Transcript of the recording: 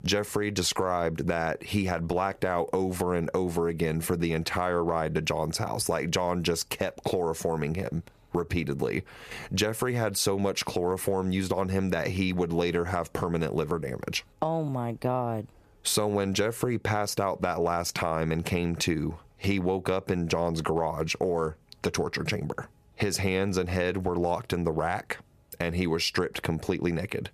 Jeffrey described that he had blacked out over and over again for the entire ride to John's house. Like, John just kept chloroforming him repeatedly. Jeffrey had so much chloroform used on him that he would later have permanent liver damage. Oh my God. So, when Jeffrey passed out that last time and came to, he woke up in John's garage or the torture chamber. His hands and head were locked in the rack and he was stripped completely naked.